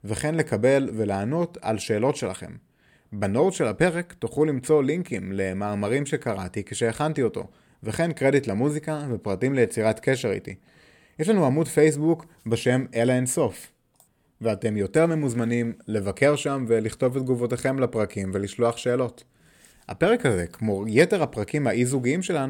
וכן לקבל ולענות על שאלות שלכם. בנורד של הפרק תוכלו למצוא לינקים למאמרים שקראתי כשהכנתי אותו וכן קרדיט למוזיקה ופרטים ליצירת קשר איתי. יש לנו עמוד פייסבוק בשם אלה אינסוף ואתם יותר ממוזמנים לבקר שם ולכתוב את תגובותיכם לפרקים ולשלוח שאלות. הפרק הזה, כמו יתר הפרקים האי-זוגיים